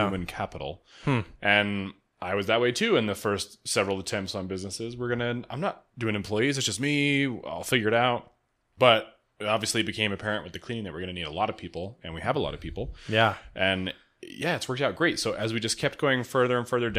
capital. Hmm. And I was that way too in the first several attempts on businesses. We're gonna, I'm not doing employees; it's just me. I'll figure it out. But it obviously, became apparent with the cleaning that we're gonna need a lot of people, and we have a lot of people. Yeah, and yeah, it's worked out great. So as we just kept going further and further